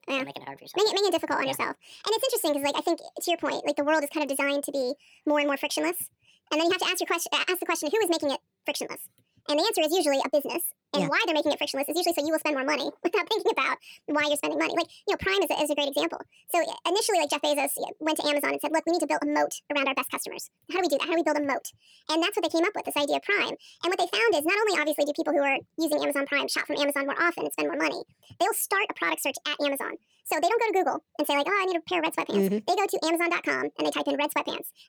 you know, making it hard for yourself, making it, making it difficult on yeah. yourself. And it's interesting because, like, I think to your point, like the world is kind of designed to be more and more frictionless. And then you have to ask your question, ask the question: Who is making it frictionless? And the answer is usually a business. And yeah. why they're making it frictionless is usually so you will spend more money without thinking about why you're spending money. Like you know, Prime is a, is a great example. So initially, like Jeff Bezos went to Amazon and said, Look, we need to build a moat around our best customers. How do we do that? How do we build a moat? And that's what they came up with this idea of Prime. And what they found is not only obviously do people who are using Amazon Prime shop from Amazon more often and spend more money, they'll start a product search at Amazon. So they don't go to Google and say like oh i need a pair of red sweatpants mm-hmm. they go to amazon.com and they type in red sweatpants